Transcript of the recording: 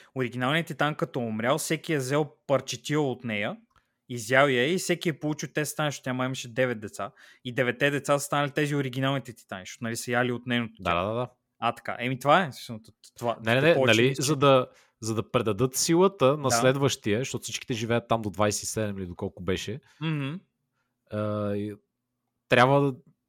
оригиналният титан като умрял, всеки е взел парчетил от нея. Изял я и всеки е получил тези стани, защото тяма имаше 9 деца. И 9 деца са станали тези оригиналните титани, защото нали са яли от нейното да, тяга. Да, да, да. А, така. Еми това е. Не, не, нали. За да предадат силата на да. следващия, защото всичките живеят там до 27 или доколко колко беше. Mm-hmm. Uh, трябва да...